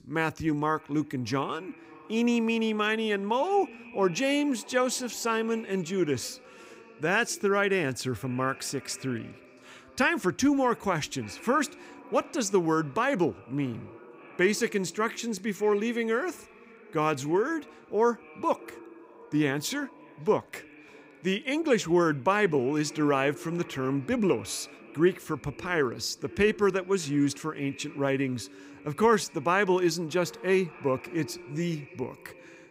Matthew, Mark, Luke, and John? Eeny, meeny, miny, and mo? Or James, Joseph, Simon, and Judas? That's the right answer from Mark six three time for two more questions first what does the word bible mean basic instructions before leaving earth god's word or book the answer book the english word bible is derived from the term biblos greek for papyrus the paper that was used for ancient writings of course the bible isn't just a book it's the book